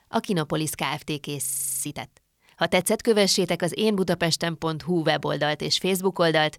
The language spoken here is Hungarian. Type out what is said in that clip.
a Kinopolis Kft. készített. Ha tetszett, kövessétek az énbudapesten.hu weboldalt és Facebook oldalt,